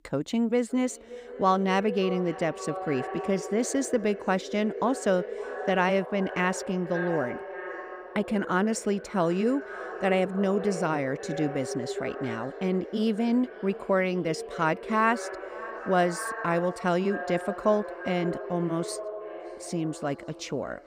coaching business while navigating the depths of grief, because this is the big question also that I have been asking the Lord. I can honestly tell you that I have no desire to do business right now. And even recording this podcast was, I will tell you, difficult and almost seems like a chore.